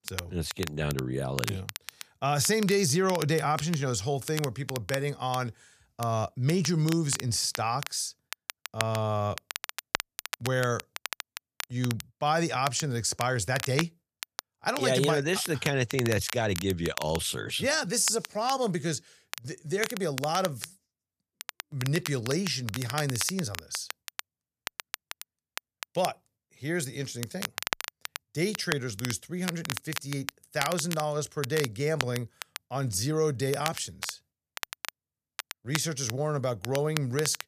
so and it's getting down to reality yeah. uh, same day zero a day options you know this whole thing where people are betting on uh, major moves in stocks uh, where you buy the option that expires that day i don't yeah, like to you buy- know, this is the kind of thing that's got to give you ulcers yeah this is a problem because there could be a lot of manipulation behind the scenes on this. But here's the interesting thing. Day traders lose $358,000 per day gambling on zero-day options. Researchers warn about growing risk